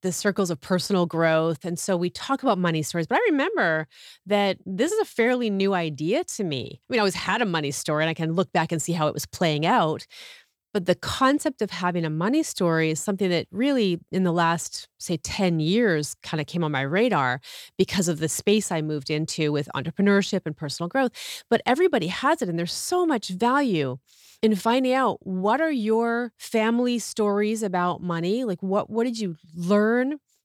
the circles of personal growth and so we talk about money stories but i remember that this is a fairly new idea to me i mean i always had a money story and i can look back and see how it was playing out but the concept of having a money story is something that really in the last say 10 years kind of came on my radar because of the space i moved into with entrepreneurship and personal growth but everybody has it and there's so much value in finding out what are your family stories about money, like what what did you learn